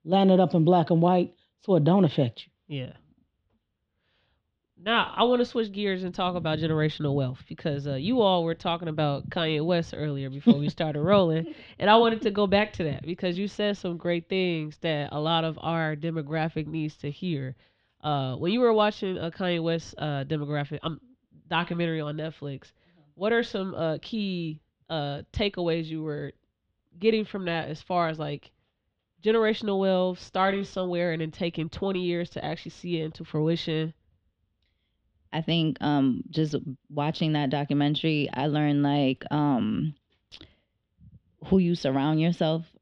land it up in black and white so it don't affect you. Yeah. Now I want to switch gears and talk about generational wealth because uh, you all were talking about Kanye West earlier before we started rolling, and I wanted to go back to that because you said some great things that a lot of our demographic needs to hear. Uh, when you were watching a uh, Kanye West uh, demographic um, documentary on Netflix, what are some uh, key uh, takeaways you were getting from that as far as like generational wealth, starting somewhere and then taking 20 years to actually see it into fruition? I think um, just watching that documentary, I learned like um, who you surround yourself